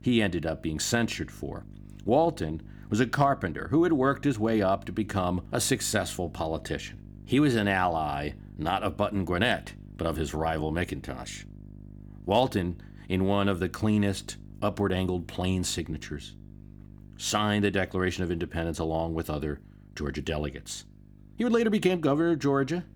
he ended up being censured for. Walton was a carpenter who had worked his way up to become a successful politician. He was an ally, not of Button Gwinnett. But of his rival McIntosh. Walton, in one of the cleanest, upward angled plane signatures, signed the Declaration of Independence along with other Georgia delegates. He would later become governor of Georgia